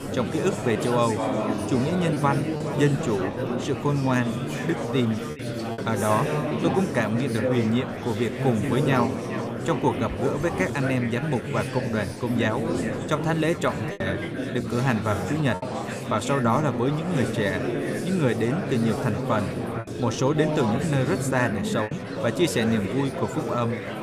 trong ký ức về châu Âu, chủ nghĩa nhân văn, dân chủ, sự khôn ngoan, đức tin, ở đó, tôi cũng cảm nghiệm được huyền nhiệm của việc cùng với nhau trong cuộc gặp gỡ với các anh em giám mục và cộng đoàn công giáo trong thánh lễ trọng thể được cử hành vào Chủ nhật và sau đó là với những người trẻ, những người đến từ nhiều thành phần, một số đến từ những nơi rất xa để sống và chia sẻ niềm vui của phúc âm.